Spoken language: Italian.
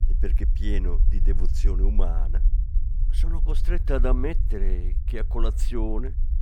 e perché pieno di devozione umana, sono costretta ad ammettere che a colazione,